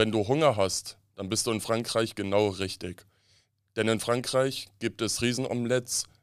du Hunger hast, dann bist du in Frankreich genau richtig. Denn in Frankreich gibt es Riesenomelets,